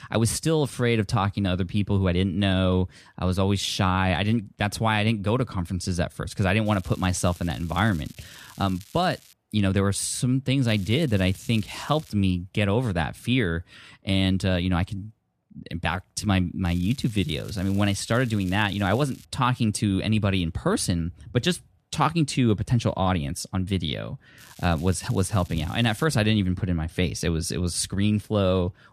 I was still afraid of talking to other people who I didn't know I was always shy I didn't that's why I didn't go to conferences at first because I didn't want to put myself in that environment um, but you know there were some things I did that I think helped me get over that fear and uh, you know I could back to my my YouTube videos I mean when I started doing that you know I wasn't talking to anybody in person but just Talking to a potential audience on video uh, was was helping out, and at first I didn't even put it in my face. It was it was ScreenFlow